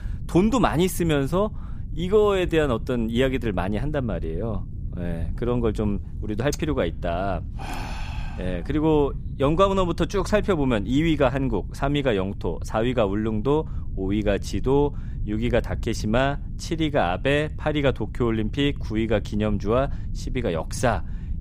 돈도 많이 쓰면서 이거에 대한 어떤 이야기들을 많이 한단 말이에요. 예, 네, 그런 걸좀 우리도 할 필요가 있다. 예, 네, 그리고 영과 문어부터 쭉 살펴보면 2위가 한국, 3위가 영토, 4위가 울릉도, 5위가 지도, 6위가 다케시마, 7위가 아베, 8위가 도쿄올림픽, 9위가 기념주와 10위가 역사.